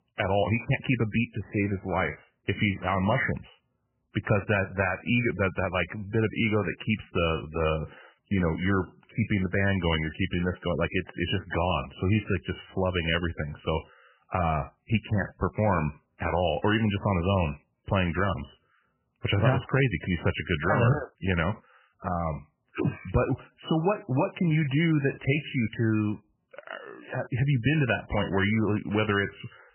at all. He can't keep a beat to save his life if he's on mushrooms because that that ego that, that like bit of ego that keeps the the you know you're keeping the band going you're keeping this going like it's it's just gone. So he's like just flubbing everything. So uh, he can't perform at all or even just on his own playing drums, which I yeah. thought was crazy because he's such a good drummer, know. you know. Um, but so what? What can you do that takes you to? Uh, have you been to that point where you, whether it's